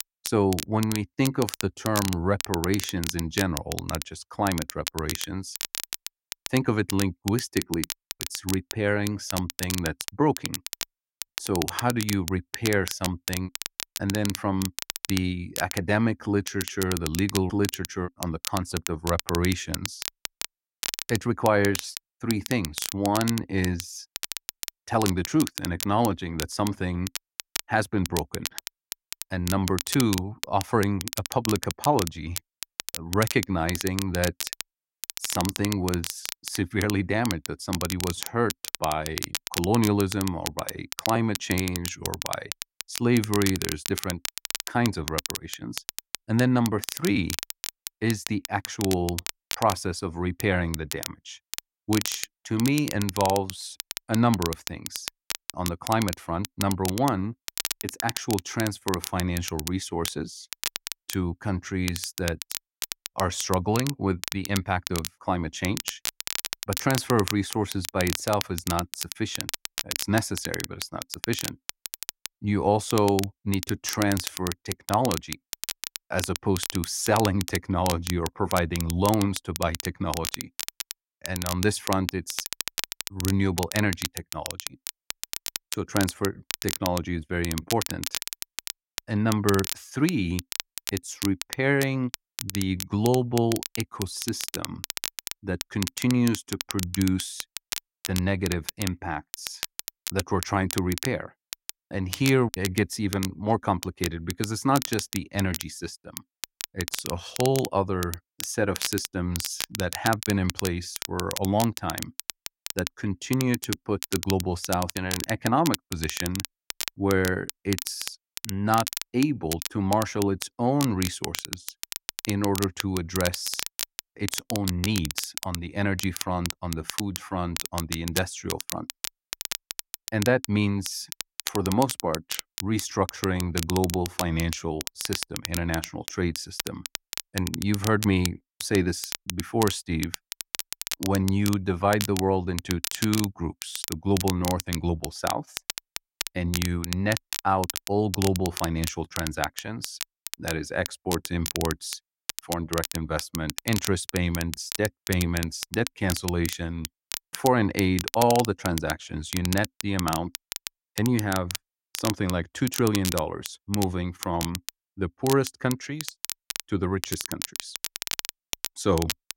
So, when we think of the term reparations in general, not just climate reparations, Think of it linguistically, it's repairing something that's broken. So, how do you repair something? And then, from the academic literature, the legal literature on the concept of reparations, it requires three things. One is telling the truth and acknowledging that something has been broken. And number two, offering a public apology, recognizing that. Something was severely damaged, that somebody was hurt by colonialism or by climate change or by slavery. There's different kinds of reparations. And then number three is the actual process of repairing the damage, which to me involves a number of things on the climate front. Number one, it's actual transfer of financial resources to countries that. Are struggling with the impact of climate change. But transfer of resources by itself is not sufficient. It's necessary, but it's not sufficient. You also need to transfer technology as opposed to selling technology or providing loans to buy technology. And on this front, it's renewable energy technology. So transfer technology is very important. And number three, it's repairing. The global ecosystem that continues to produce the negative impacts that we're trying to repair. And here it gets even more complicated because it's not just the energy system, it's a whole other set of systems that have been in place for a long time that continue to put the global south in an economic position where it's not able to marshal its own resources. In order to address its own needs on the energy front, on the food front, on the industrial front. And that means, for the most part, restructuring the global financial system, international trade system. And you've heard me say this before, Steve. When you divide the world into two groups, the global north and global south, and you net out all global financial transactions, that is, exports, imports, Foreign direct investment, interest payments, debt payments, debt cancellation, foreign aid, all the transactions, you net the amount, and you have something like $2 trillion moving from the poorest countries to the richest countries. So